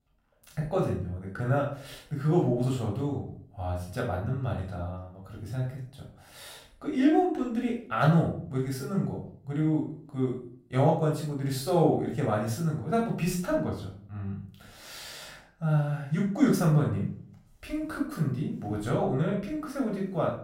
했거든요. 근데 그나, 근데 그거 보고서 저도, 와, 진짜 맞는 말이다. 막 그렇게 생각했죠. 그, 일본 분들이, 아노, 뭐 이렇게 쓰는 거. 그리고 그, 영어권 친구들이, so, 이렇게 많이 쓰는 거. 그래서 뭐 비슷한 거죠. 음. 아 6963번님, 핑크 쿤디? 뭐죠? 오늘 핑크색 옷 입고